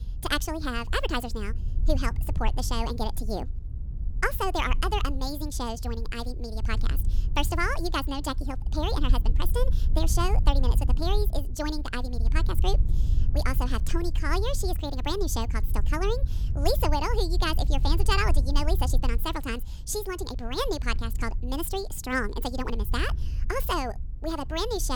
to actually have advertisers now who help support the show and get it to you. Also, there are other amazing shows joining Ivy Media Podcast. First of all, you guys know Jackie Hill Perry and her husband Preston. Their show, 30 Minutes with the Perrys, is joining the Ivy Media Podcast group. We also have Tony Collier. She is creating a brand new show called "Still Coloring." Lisa Whittle, who you guys, if you're fans of Chatology, you know Lisa. She's been on several times. She's launching a brand new podcast called Ministry Strong, and so you don't want to miss that. Also, we have a brand new